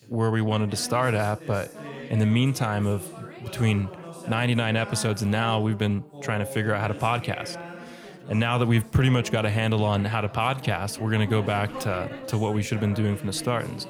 where we wanted to start at. But in the meantime, of between 99 episodes and now, we've been trying to figure out how to podcast. And now that we've pretty much got a handle on how to podcast, we're going to go back to to what we should have been doing from the start and